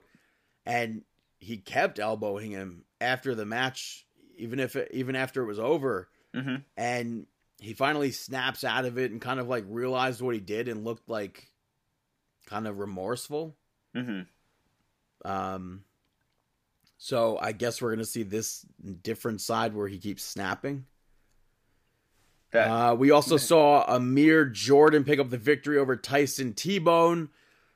and he kept elbowing him after the match, even if it, even after it was over- mm-hmm. and he finally snaps out of it and kind of like realized what he did and looked like kind of remorseful mm-hmm. Um. So I guess we're gonna see this different side where he keeps snapping. Uh, we also yeah. saw Amir Jordan pick up the victory over Tyson T Bone.